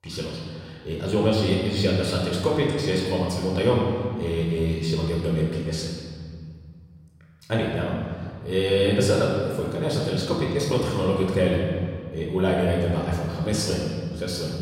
3. אז הוא אומר שיהיה איזושהי הדסה טלסקופית כשיש כבר מצלמות היום שמגיעות גם לפי 10. אני יודע מה. בסדר, איפה היא? כנראה יש הטלסקופית, יש כבר טכנולוגיות כאלה. אולי נראה את זה באייפון 15, 16,